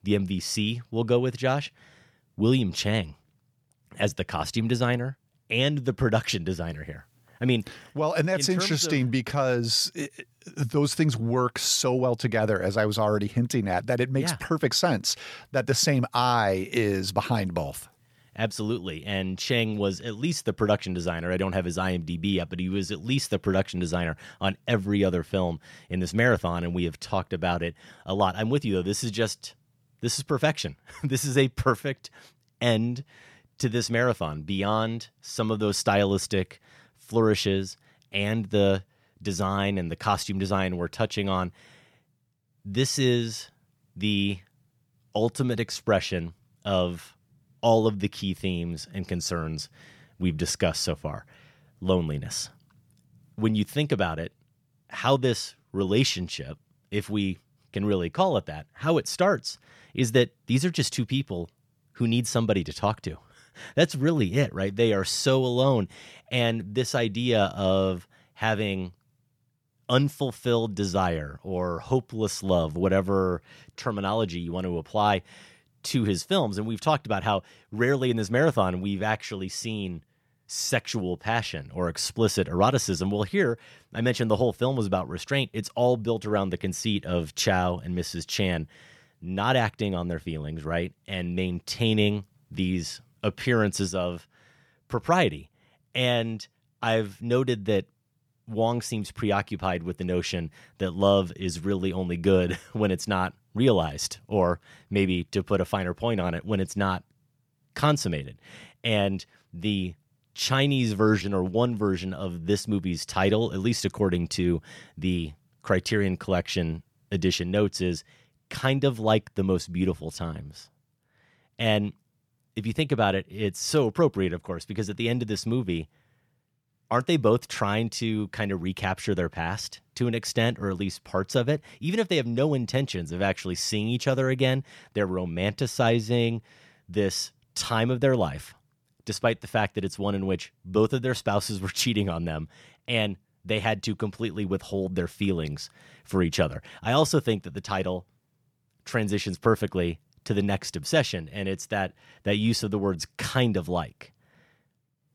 the MVC will go with Josh, William Chang as the costume designer and the production designer here. I mean, well, and that's in interesting of, because it, it, those things work so well together. As I was already hinting at, that it makes yeah. perfect sense that the same eye is behind both. Absolutely, and Cheng was at least the production designer. I don't have his IMDb yet, but he was at least the production designer on every other film in this marathon, and we have talked about it a lot. I am with you, though. This is just this is perfection. this is a perfect end to this marathon. Beyond some of those stylistic. Flourishes and the design and the costume design we're touching on. This is the ultimate expression of all of the key themes and concerns we've discussed so far loneliness. When you think about it, how this relationship, if we can really call it that, how it starts is that these are just two people who need somebody to talk to. That's really it, right? They are so alone. And this idea of having unfulfilled desire or hopeless love, whatever terminology you want to apply to his films. And we've talked about how rarely in this marathon we've actually seen sexual passion or explicit eroticism. Well, here I mentioned the whole film was about restraint. It's all built around the conceit of Chow and Mrs. Chan not acting on their feelings, right? And maintaining these Appearances of propriety. And I've noted that Wong seems preoccupied with the notion that love is really only good when it's not realized, or maybe to put a finer point on it, when it's not consummated. And the Chinese version or one version of this movie's title, at least according to the Criterion Collection edition notes, is kind of like the most beautiful times. And if you think about it, it's so appropriate, of course, because at the end of this movie, aren't they both trying to kind of recapture their past to an extent, or at least parts of it? Even if they have no intentions of actually seeing each other again, they're romanticizing this time of their life, despite the fact that it's one in which both of their spouses were cheating on them and they had to completely withhold their feelings for each other. I also think that the title transitions perfectly to the next obsession and it's that that use of the words kind of like